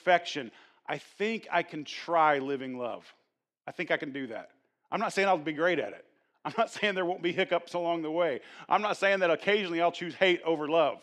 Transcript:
I think I can try living love. I think I can do that. I'm not saying I'll be great at it. I'm not saying there won't be hiccups along the way. I'm not saying that occasionally I'll choose hate over